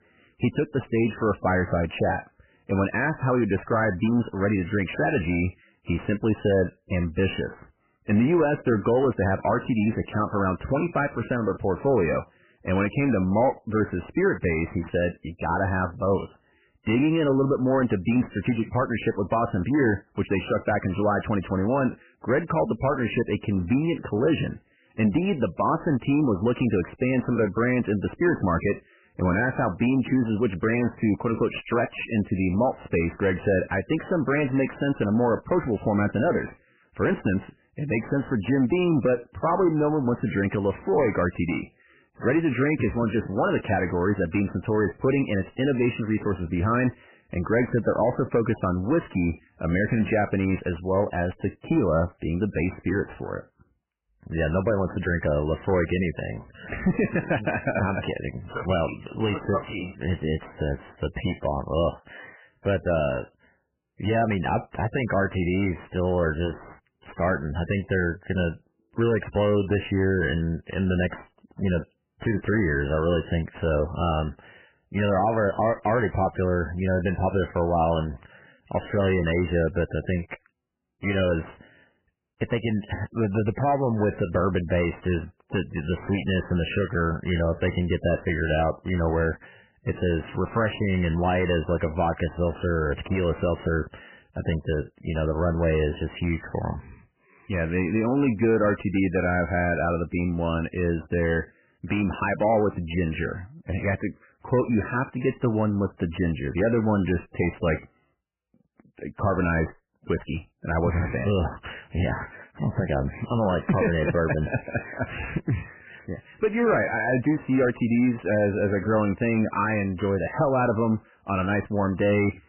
he took the stage for a fireside chat. And when asked how he would describe Beam's ready to drink strategy, he simply said, ambitious. In the US, their goal is to have RTDs account for around 25% of their portfolio. And when it came to malt versus Spirit base, he said, "You gotta have both." Digging in a little bit more into Beam's strategic partnership with Boston Beer, which they struck back in July 2021, Greg called the partnership a convenient collision. Indeed, the Boston team was looking to expand some of their brands in the spirits market, and when asked how Beam chooses which brands to, quote unquote "stretch into the malt space, Greg said, "I think some brands make sense in a more approachable format than others. For instance, it makes sense for Jim Beam, but probably no one wants to drink a Lefroy RTD. Ready to Drink is one, just one of the categories that Beam Centauri is putting in its innovation resources behind. And Greg said they're also focused on whiskey, American and Japanese, as well as tequila being the base spirits for it. Yeah, nobody wants to drink a Lafroy anything. I'm kidding. so well, at least so it's that's the peep on. But uh, yeah, I mean, I, I think RTDs still are just starting. I think they're going to really explode this year and in, in the next, you know, Two to three years, I really think so. Um, you know, they're already popular. You know, they've been popular for a while in Australia and Asia. But I think, you know, is if they can, the, the, the problem with the bourbon based is the the sweetness and the sugar. You know, if they can get that figured out, you know, where it's as refreshing and light as like a vodka seltzer or a tequila seltzer, I think that you know the runway is just huge for them. Yeah, the the only good RTD that I've had out of the Beam one is their. Beam highball with ginger, and you have to quote. You have to get the one with the ginger. The other one just tastes like carbonized whiskey, and I wasn't a fan. of it. Yeah, I don't think I'm, I don't like carbonated bourbon. yeah, but you're right. I, I do see RTDs as as a growing thing. I enjoy the hell out of them on a nice warm day.